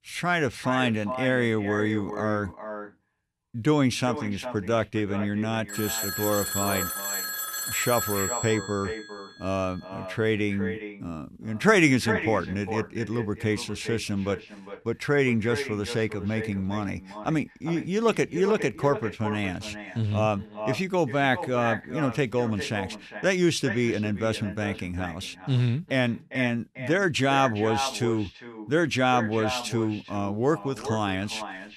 try to find an area where you are doing something that's productive, and you're not just a glorified shuffler of paper uh, trading. Uh, and trading is important; it, it it lubricates the system. But but trading just for the sake of making money I mean you, you look at you look at corporate finance. Mm-hmm. Um, if you go back, uh, you know, take Goldman Sachs. That used to be an investment banking house, mm-hmm. and and their job was to their job was to uh, work with clients